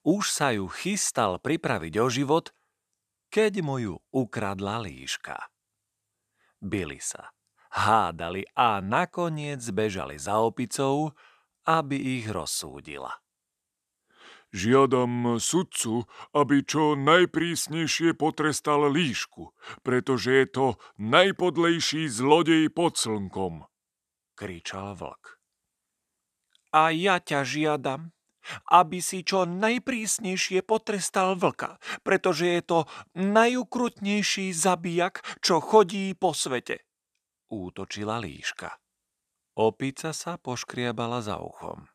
Už sa ju chystal pripraviť o život, keď mu ju ukradla líška. Bili sa hádali a nakoniec bežali za opicou, aby ich rozsúdila. Žiadam sudcu, aby čo najprísnejšie potrestal líšku, pretože je to najpodlejší zlodej pod slnkom, kričal vlk. A ja ťa žiadam, aby si čo najprísnejšie potrestal vlka, pretože je to najukrutnejší zabijak, čo chodí po svete, utočila líška. Opica sa poškriabala za uchom.